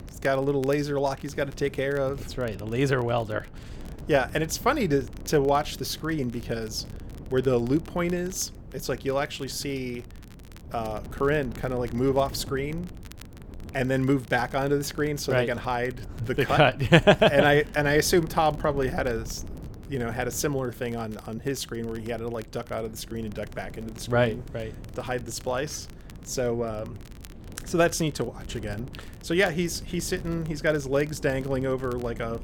he's got a little laser lock he's got to take care of that's right the laser welder yeah and it's funny to to watch the screen because where the loop point is it's like you'll actually see uh corinne kind of like move off screen and then move back onto the screen so right. they can hide the, the cut, cut. and i and i assume tom probably had a you know, had a similar thing on, on his screen where he had to like duck out of the screen and duck back into the screen right, right. to hide the splice. So um, so that's neat to watch again. So yeah, he's he's sitting, he's got his legs dangling over like a,